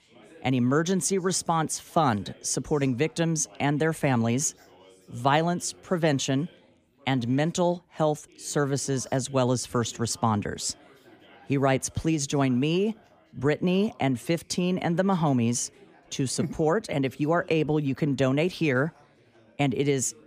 an emergency response fund supporting victims and their families violence prevention and mental health services as well as first responders he writes please join me brittany and 15 and the mahomies to support and if you are able you can donate here and it is